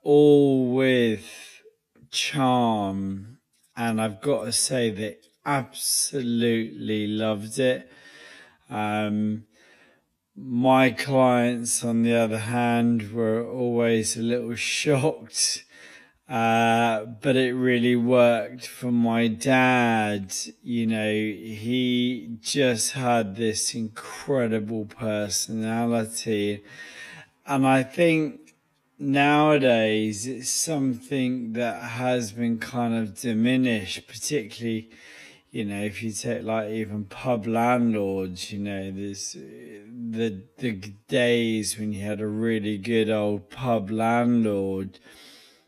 all with charm. And I've got to say, they absolutely loved it. Um, my clients, on the other hand, were always a little shocked, uh, but it really worked for my dad. You know, he just had this incredible personality. And I think. Nowadays, it's something that has been kind of diminished, particularly you know if you take like even pub landlords. You know, there's the the days when you had a really good old pub landlord.